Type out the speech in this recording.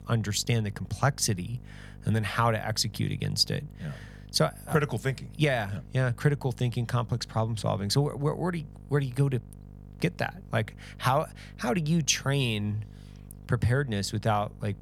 understand the complexity and then how to execute against it yeah. so critical uh, thinking yeah, yeah yeah critical thinking complex problem solving so where, where, where do you where do you go to get that like how how do you train preparedness without like